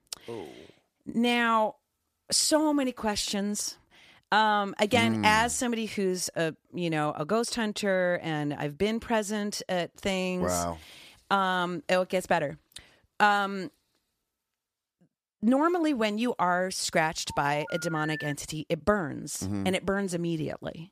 Oh. Now, so many questions. Um, again, mm. as somebody who's a, you know, a ghost hunter and I've been present at things. Wow. Um, it gets better. Um. Normally, when you are scratched by a demonic entity, it burns mm-hmm. and it burns immediately.